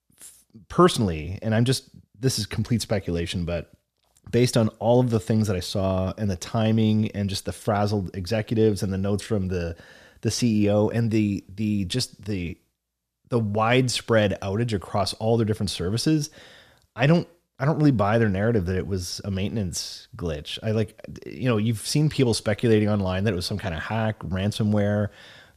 personally and I'm just this is complete speculation but based on all of the things that I saw and the timing and just the frazzled executives and the notes from the, the CEO and the the just the the widespread outage across all their different services i don't i don't really buy their narrative that it was a maintenance glitch i like you know you've seen people speculating online that it was some kind of hack ransomware